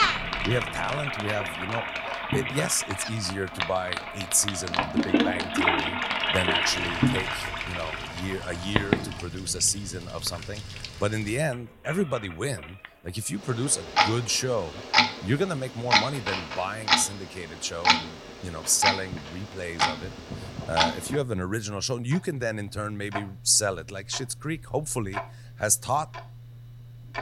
we have talent. We have, you know. It, yes, it's easier to buy eight season of The Big Bang Theory. Than actually take you know year a year to produce a season of something, but in the end everybody win. Like if you produce a good show, you're gonna make more money than buying a syndicated show and you know selling replays of it. Uh, if you have an original show, you can then in turn maybe sell it. Like Schitt's Creek, hopefully, has taught